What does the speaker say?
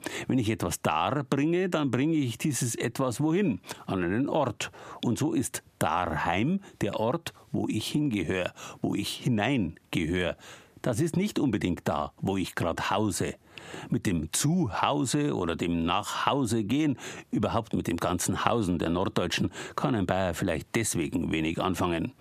Wenn ich etwas Dar bringe, dann bringe ich dieses Etwas wohin? An einen Ort. Und so ist Daheim der Ort, wo ich hingehöre, wo ich hineingehöre. Das ist nicht unbedingt da, wo ich gerade hause. Mit dem Zuhause oder dem Hause gehen, überhaupt mit dem ganzen Hausen der Norddeutschen, kann ein Bayer vielleicht deswegen wenig anfangen.